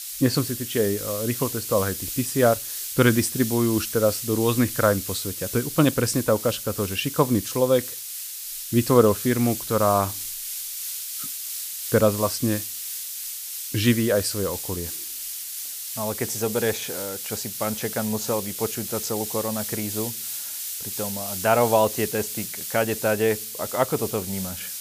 Nie som si týči aj rýchlo testov, aj tých PCR, ktoré distribujú už teraz do rôznych krajín po svete. A to je úplne presne tá ukážka toho, že šikovný človek vytvoril firmu, ktorá teraz vlastne živí aj svoje okolie. No ale keď si zoberieš, čo si pán Čekan musel vypočuť za celú koronakrízu, pritom daroval tie testy kade, tade, ako toto vnímaš?